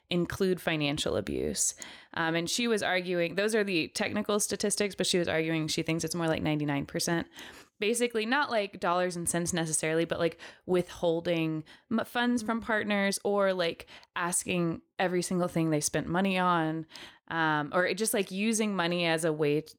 include financial abuse. Um, and she was arguing, those are the technical statistics, but she was arguing, she thinks it's more like 99%. Basically, not like dollars and cents necessarily, but like withholding m- funds from partners or like asking every single thing they spent money on, um, or it just like using money as a way t-